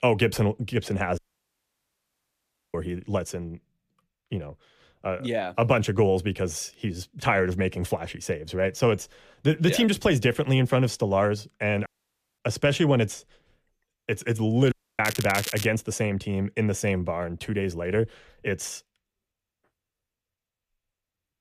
oh Gibson Gibson has or he lets in, you know. A, yeah. a bunch of goals because he's tired of making flashy saves, right so it's the the yeah. team just plays differently in front of stellars, and I mm-hmm. especially when it's it's it's literally back to back against the same team in the same barn two days later it's